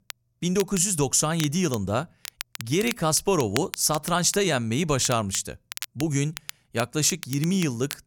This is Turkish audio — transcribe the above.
1997 yılında Geri Kasparov'u satrançta yenmeyi başarmıştı. Bugün yaklaşık 20 yıllık